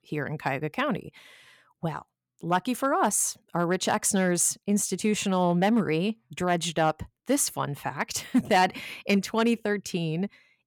here in Cuyahoga County. Well, Lucky for us, our Rich Exner's institutional memory dredged up this fun fact that in 2013,